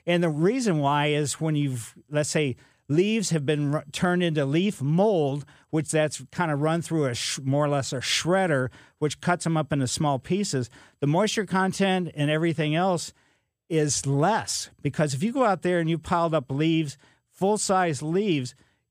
and the reason why is when you've let's say. Leaves have been r- turned into leaf mold, which that's kind of run through a sh- more or less a shredder, which cuts them up into small pieces. The moisture content and everything else is less because if you go out there and you piled up leaves, full size leaves,